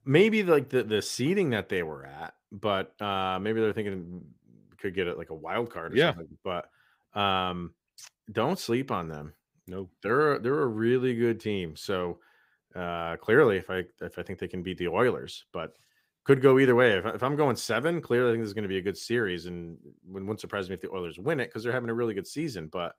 I, maybe like the, the seating that they were at but uh maybe they're thinking could get it like a wild card or yeah. something but um don't sleep on them no nope. they're a, they're a really good team so uh clearly if I if I think they can beat the Oilers, but could go either way. If, I, if I'm going seven, clearly I think this is going to be a good series. And it wouldn't not surprise me if the Oilers win it because they're having a really good season. But